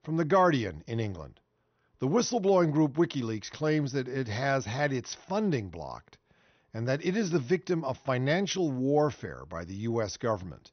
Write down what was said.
From the Guardian in England. The whistleblowing group WikiLeaks claims that it has had its funding blocked. And that it is the victim of financial warfare by the US government.